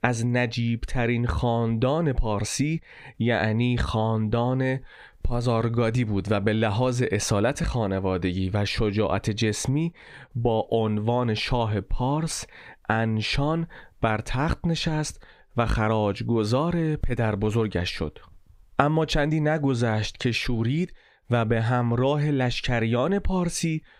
از نجیب ترین خاندان پارسی یعنی خاندان پازارگادی بود و به لحاظ اصالت خانوادگی و شجاعت جسمی با عنوان شاه پارس انشان بر تخت نشست و خراج گذار پدر بزرگش شد اما چندی نگذشت که شورید و به همراه لشکریان پارسی